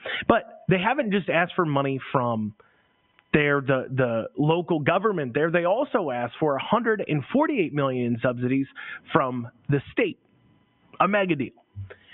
but they haven't just asked for money from there, the the local government there. They also ask for 148 million in subsidies from the state, a mega deal.